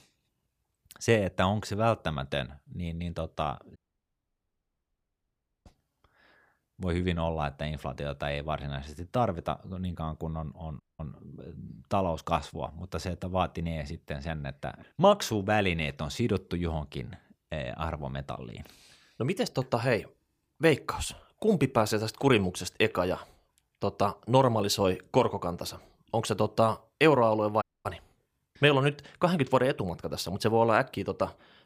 Se, että onko se välttämätön, niin, niin tota, kuulutettu. Voi hyvin olla, että inflaatiota ei varsinaisesti tarvita niinkaan kun on, on, on talouskasvua, mutta se, että vaatii ne sitten sen, että maksuvälineet on sidottu johonkin arvometalliin. No mites totta, hei, veikkaus, kumpi pääsee tästä kurimuksesta eka ja tota, normalisoi korkokantansa? Onko se tota euroalue vai Japani? Meillä on nyt 20 vuoden etumatka tässä, mutta se voi olla äkkiä tota,